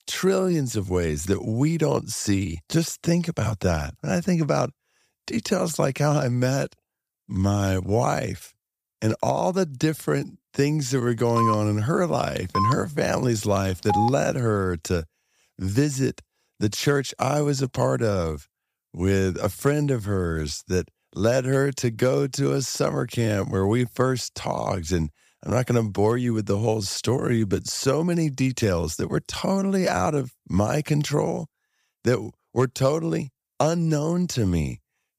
trillions of ways that we don't see. Just think about that. And I think about details like how I met my wife and all the different things that were going on in her life and her family's life that led her to visit the church I was a part of with a friend of hers that. Led her to go to a summer camp where we first talked. And I'm not going to bore you with the whole story, but so many details that were totally out of my control, that were totally unknown to me,